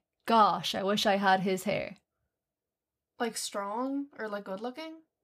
Gosh, I wish I had his hair. Like strong or like good looking?